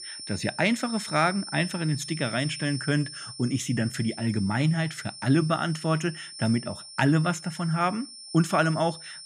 dass ihr einfache Fragen einfach in den Sticker reinstellen könnt und ich sie dann für die Allgemeinheit, für alle beantworte, damit auch alle was davon haben. Und vor allem auch,